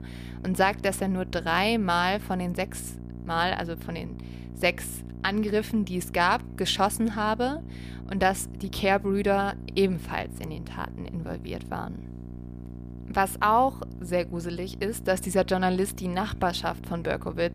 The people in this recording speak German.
und sagt, dass er nur dreimal von den sechs Mal, also von den sechs Angriffen, die es gab, geschossen habe und dass die Care Brüder ebenfalls in den Taten involviert waren. Was auch sehr gruselig ist, dass dieser Journalist die Nachbarschaft von